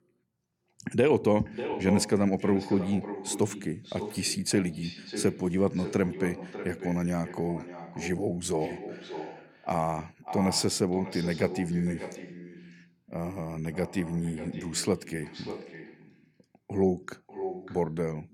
Jde o to, že dneska tam opravdu chodí stovky a tisíce lidí se podívat na trampy jako na nějakou živou zoo. A to nese sebou ty negativní, uh, negativní důsledky hluk bordel,